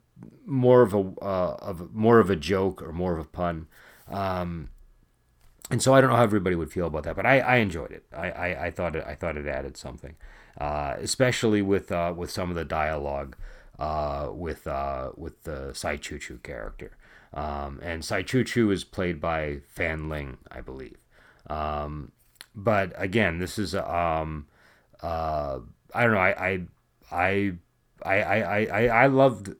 more of a, uh, of more of a joke or more of a pun. Um, and so I don't know how everybody would feel about that, but I, I enjoyed it. I, I, I, thought it, I thought it added something, uh, especially with, uh, with some of the dialogue, uh, with, uh, with the Sai Choo character. Um, and Sai Choo Choo is played by Fan Ling, I believe. Um, but again, this is um, uh, I don't know. I I I I I I loved